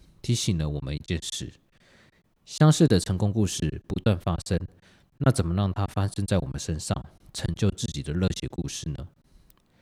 ，提醒了我们一件事：相似的成功故事不断发生。那怎么让它发生在我们身上，成就自己的热血故事呢